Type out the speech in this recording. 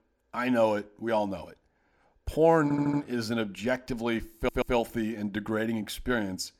i know it we all know it porn is an objectively filthy and degrading experience